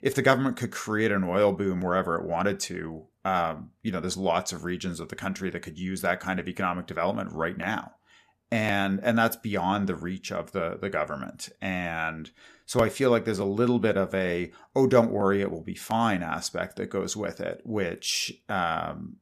if the government could create an oil boom wherever it wanted to, um, you know, there's lots of regions of the country that could use that kind of economic development right now. And, and that's beyond the reach of the, the government and so I feel like there's a little bit of a oh don't worry it will be fine aspect that goes with it which